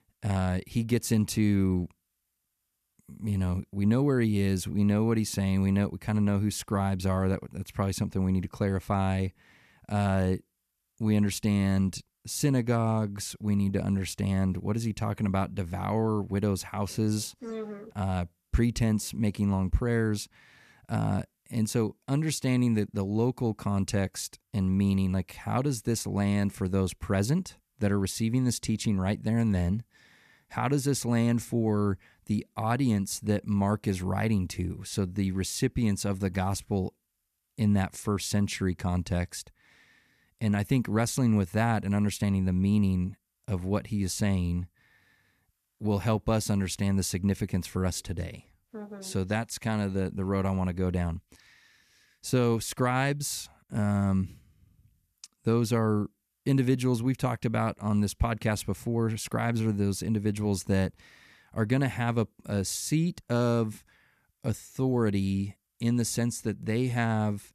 he gets into you know we know where he is we know what he's saying we know we kind of know who scribes are that, that's probably something we need to clarify uh, we understand synagogues we need to understand what is he talking about devour widows houses uh, pretense making long prayers uh, and so understanding that the local context and meaning like how does this land for those present that are receiving this teaching right there and then how does this land for the audience that Mark is writing to so the recipients of the gospel in that first century context, and I think wrestling with that and understanding the meaning of what he is saying will help us understand the significance for us today. Mm-hmm. So that's kind of the, the road I want to go down. So, scribes, um, those are individuals we've talked about on this podcast before. Scribes are those individuals that are going to have a, a seat of authority in the sense that they have